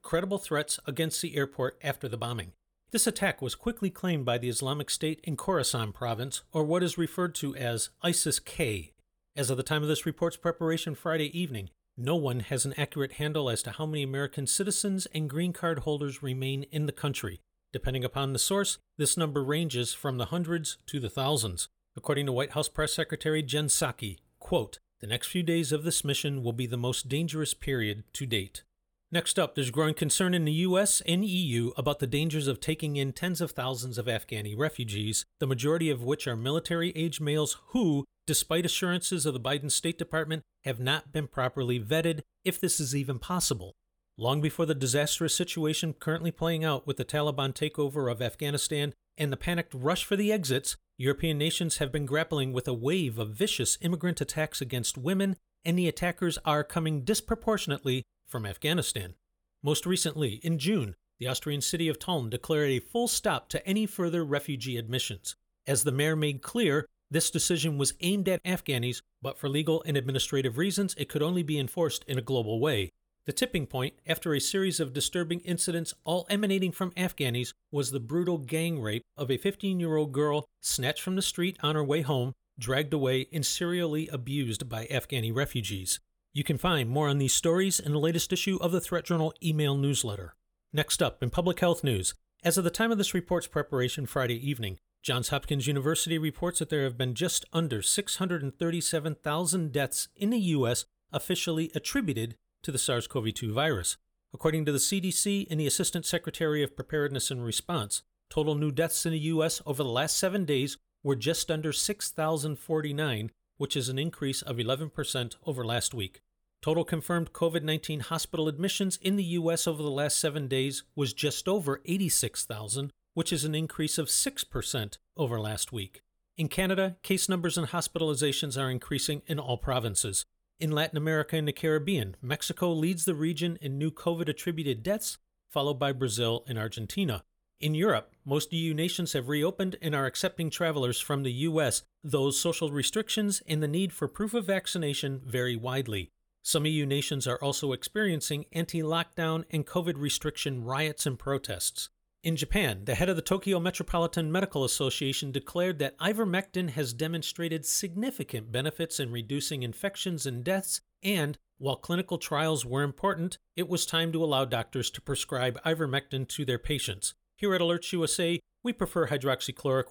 credible threats against the airport after the bombing. This attack was quickly claimed by the Islamic State in Khorasan province, or what is referred to as ISIS-K. As of the time of this report's preparation Friday evening, no one has an accurate handle as to how many American citizens and green card holders remain in the country. Depending upon the source, this number ranges from the hundreds to the thousands. According to White House Press Secretary Jen Psaki, quote, "...the next few days of this mission will be the most dangerous period to date." Next up, there's growing concern in the US and EU about the dangers of taking in tens of thousands of Afghani refugees, the majority of which are military age males who, despite assurances of the Biden State Department, have not been properly vetted, if this is even possible. Long before the disastrous situation currently playing out with the Taliban takeover of Afghanistan and the panicked rush for the exits, European nations have been grappling with a wave of vicious immigrant attacks against women, and the attackers are coming disproportionately. From Afghanistan. Most recently, in June, the Austrian city of Tallinn declared a full stop to any further refugee admissions. As the mayor made clear, this decision was aimed at Afghanis, but for legal and administrative reasons, it could only be enforced in a global way. The tipping point, after a series of disturbing incidents all emanating from Afghanis, was the brutal gang rape of a 15 year old girl snatched from the street on her way home, dragged away, and serially abused by Afghani refugees. You can find more on these stories in the latest issue of the Threat Journal email newsletter. Next up, in public health news, as of the time of this report's preparation Friday evening, Johns Hopkins University reports that there have been just under 637,000 deaths in the U.S. officially attributed to the SARS CoV 2 virus. According to the CDC and the Assistant Secretary of Preparedness and Response, total new deaths in the U.S. over the last seven days were just under 6,049. Which is an increase of 11% over last week. Total confirmed COVID 19 hospital admissions in the U.S. over the last seven days was just over 86,000, which is an increase of 6% over last week. In Canada, case numbers and hospitalizations are increasing in all provinces. In Latin America and the Caribbean, Mexico leads the region in new COVID attributed deaths, followed by Brazil and Argentina. In Europe, most EU nations have reopened and are accepting travelers from the US, though social restrictions and the need for proof of vaccination vary widely. Some EU nations are also experiencing anti lockdown and COVID restriction riots and protests. In Japan, the head of the Tokyo Metropolitan Medical Association declared that ivermectin has demonstrated significant benefits in reducing infections and deaths, and, while clinical trials were important, it was time to allow doctors to prescribe ivermectin to their patients. Here at Alerts USA, we prefer